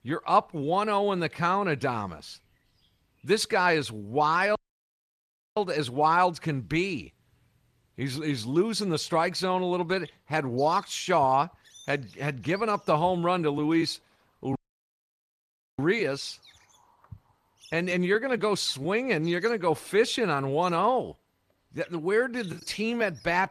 you're up 1-0 in the count adamas this guy is wild as wild can be He's, he's losing the strike zone a little bit. Had walked Shaw, had, had given up the home run to Luis Urias. And, and you're going to go swinging. You're going to go fishing on 1 0. Where did the team at